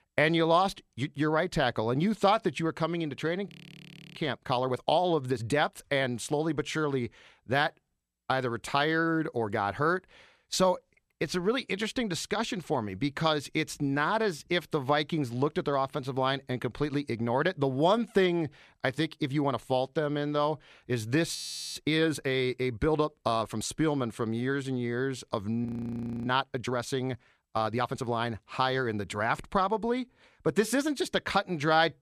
and you lost y- your right tackle and you thought that you were coming into training camp collar with all of this depth and slowly but surely that either retired or got hurt. So it's a really interesting discussion for me because it's not as if the Vikings looked at their offensive line and completely ignored it. The one thing I think, if you want to fault them in, though, is this is a, a buildup uh, from Spielman from years and years of not addressing uh, the offensive line higher in the draft, probably. But this isn't just a cut and dry